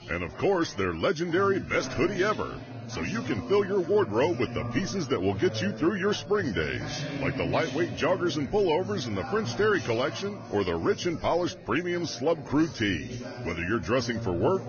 And of course, their legendary best hoodie ever so you can fill your wardrobe with the pieces that will get you through your spring days like the lightweight joggers and pullovers in the French Terry collection or the rich and polished premium slub crew tee whether you're dressing for work